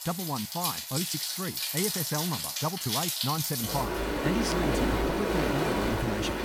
afsl number 228975 and is limited to publicly available information.